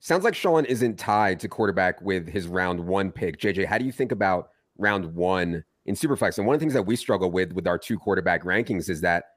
Sounds like Sean isn't tied to quarterback with his round one pick. JJ, how do you think about round one? In Superflex, and one of the things that we struggle with with our two quarterback rankings is that,